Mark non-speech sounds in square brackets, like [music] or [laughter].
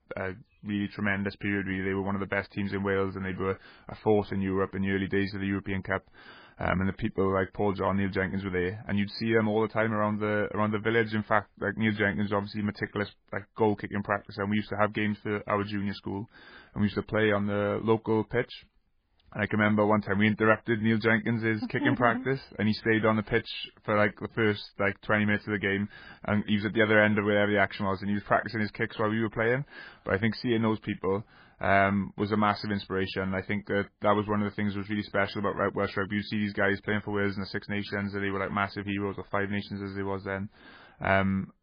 a, a really tremendous period really they were one of the best teams in wales and they were a force in europe in the early days of the european cup um, and the people like paul john neil jenkins were there and you'd see them all the time around the around the village in fact like neil jenkins obviously meticulous like goal kicking practice and we used to have games for our junior school and we used to play on the local pitch and I can remember one time we interrupted Neil Jenkins' kicking [laughs] practice, and he stayed on the pitch for like the first like 20 minutes of the game. And he was at the other end of wherever the action was, and he was practicing his kicks while we were playing. But I think seeing those people um, was a massive inspiration. I think that that was one of the things that was really special about Welsh Rugby. You'd see these guys playing for Wales in the Six Nations, and they were like massive heroes, or Five Nations as it was then. Um,